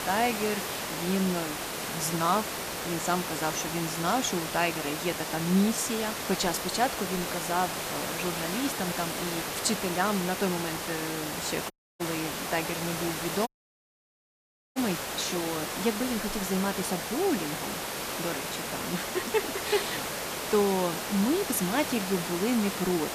Тайгер, Він знав. Він сам казав, що він знав, що у Тайгера є така місія. Хоча спочатку він казав журналістам там і вчителям на той момент, ще коли Тайгер не був відомий, що якби він хотів займатися боулінгом, до речі, таню. То ми б з матір'ю були не